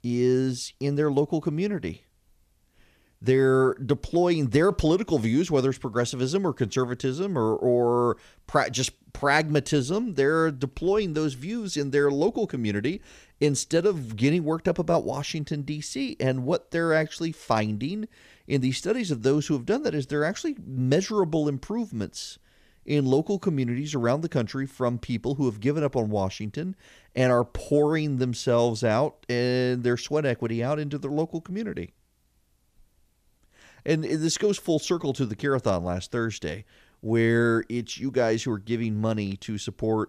is in their local community. They're deploying their political views, whether it's progressivism or conservatism or, or pra- just pragmatism. They're deploying those views in their local community instead of getting worked up about Washington, D.C. And what they're actually finding in these studies of those who have done that is they're actually measurable improvements in local communities around the country from people who have given up on Washington and are pouring themselves out and their sweat equity out into their local community. And this goes full circle to the Carathon last Thursday, where it's you guys who are giving money to